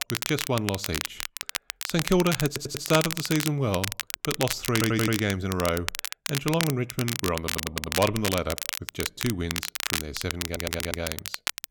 with just one loss each. St Kilda had started the season well, but lost three games in a row, and Geelong and Richmond were on the bottom of the ladder with just two wins from their seven games.